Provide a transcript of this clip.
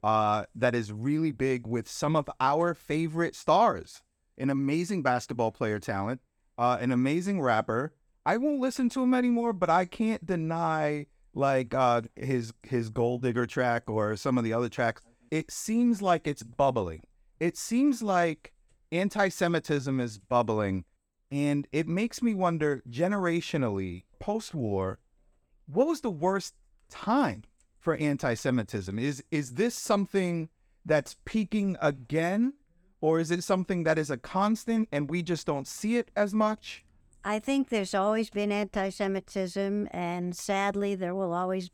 that is really big with some of our favorite stars an amazing basketball player, talent. Uh, an amazing rapper. I won't listen to him anymore, but I can't deny like uh, his his gold digger track or some of the other tracks. It seems like it's bubbling. It seems like anti semitism is bubbling, and it makes me wonder generationally post war, what was the worst time for anti semitism? Is is this something that's peaking again? Or is it something that is a constant and we just don't see it as much? I think there's always been anti Semitism, and sadly, there will always